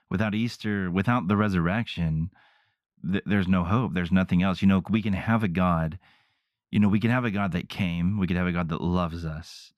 without easter without the resurrection th- there's no hope there's nothing else you know we can have a god you know we can have a god that came we could have a god that loves us